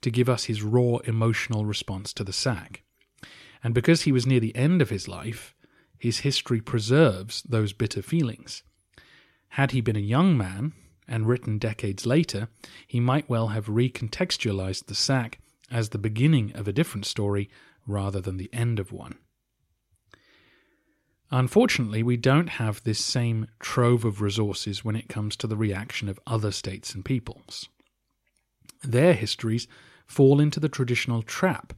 to give us his raw emotional response to the sack, and because he was near the end of his life, his history preserves those bitter feelings. Had he been a young man, and written decades later, he might well have recontextualized the sack as the beginning of a different story rather than the end of one. Unfortunately, we don't have this same trove of resources when it comes to the reaction of other states and peoples. Their histories fall into the traditional trap